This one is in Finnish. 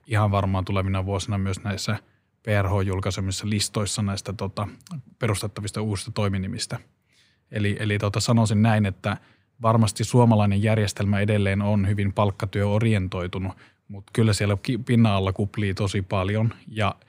ihan varmaan tulevina vuosina myös näissä PRH julkaisemissa listoissa näistä tota, perustettavista uusista toiminimistä. Eli, eli tota, sanoisin näin, että varmasti suomalainen järjestelmä edelleen on hyvin palkkatyöorientoitunut, mutta kyllä siellä pinnalla kuplii tosi paljon, ja